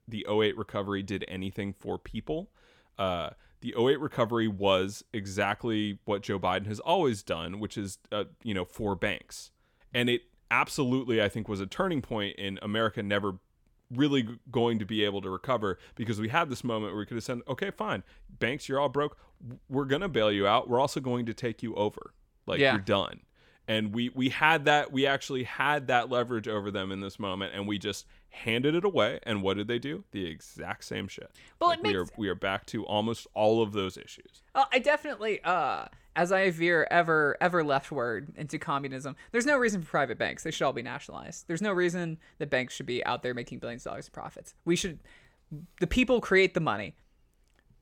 the 08 recovery did anything for people uh, the 08 recovery was exactly what joe biden has always done which is uh, you know for banks and it absolutely i think was a turning point in america never really going to be able to recover because we had this moment where we could have said okay fine banks you're all broke we're going to bail you out we're also going to take you over like yeah. you're done and we we had that we actually had that leverage over them in this moment and we just handed it away and what did they do the exact same shit well, like, makes- we are we are back to almost all of those issues oh well, i definitely uh as I veer ever ever ever left word into communism, there's no reason for private banks. They should all be nationalized. There's no reason that banks should be out there making billions of dollars in profits. We should, the people create the money.